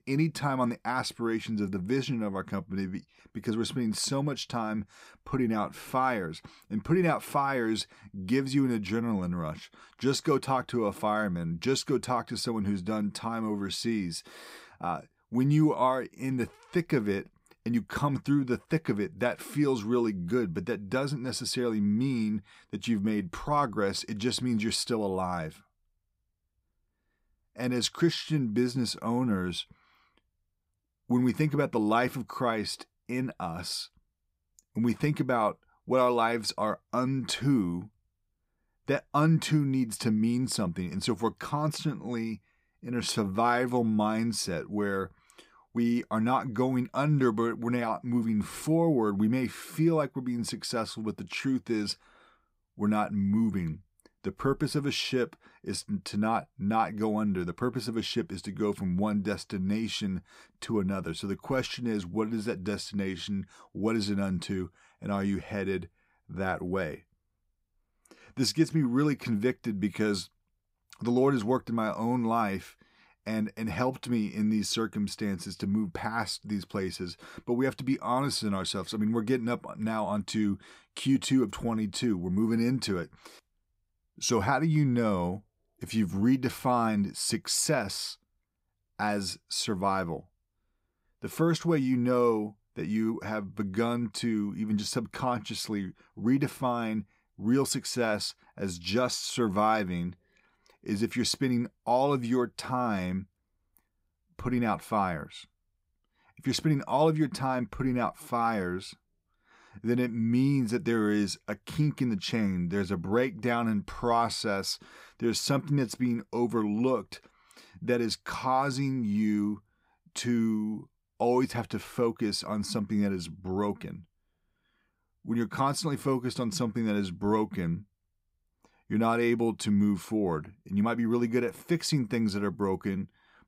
any time on the aspirations of the vision of our company because we're spending so much time putting out fires and putting out fires gives you an adrenaline rush just go talk to a fireman just go talk to someone who's done time overseas uh, when you are in the thick of it and you come through the thick of it that feels really good but that doesn't necessarily mean that you've made progress it just means you're still alive and as christian business owners when we think about the life of christ in us when we think about what our lives are unto that unto needs to mean something and so if we're constantly in a survival mindset where we are not going under but we're not moving forward we may feel like we're being successful but the truth is we're not moving the purpose of a ship is to not, not go under. The purpose of a ship is to go from one destination to another. So the question is what is that destination? What is it unto? And are you headed that way? This gets me really convicted because the Lord has worked in my own life and, and helped me in these circumstances to move past these places. But we have to be honest in ourselves. I mean, we're getting up now onto Q2 of 22, we're moving into it. So, how do you know if you've redefined success as survival? The first way you know that you have begun to even just subconsciously redefine real success as just surviving is if you're spending all of your time putting out fires. If you're spending all of your time putting out fires, then it means that there is a kink in the chain there's a breakdown in process there's something that's being overlooked that is causing you to always have to focus on something that is broken when you're constantly focused on something that is broken you're not able to move forward and you might be really good at fixing things that are broken